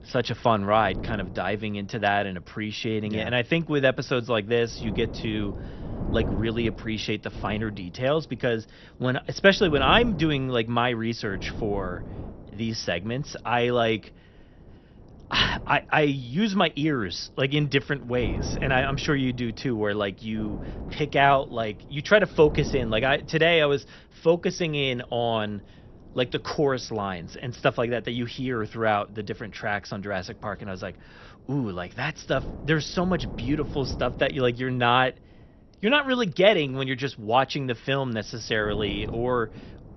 such a fun ride kind of diving into that and appreciating yeah. it and i think with episodes like this you get to like really appreciate the finer details because when especially when i'm doing like my research for these segments i like I, I use my ears like in different ways. and i I'm sure you do too, where like you pick out like you try to focus in. like I today, I was focusing in on like the chorus lines and stuff like that that you hear throughout the different tracks on Jurassic Park. And I was like, ooh, like that stuff. there's so much beautiful stuff that you like you're not you're not really getting when you're just watching the film necessarily or